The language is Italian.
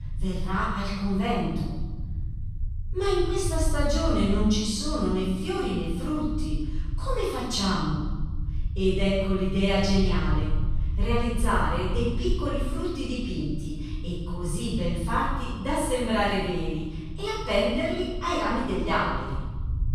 verrà al convento. Ma in questa stagione non ci sono né fiori né frutti. Come facciamo? Ed ecco l'idea geniale, realizzare dei piccoli frutti dipinti, e così ben fatti da sembrare veri, e appenderli ai rami degli alberi.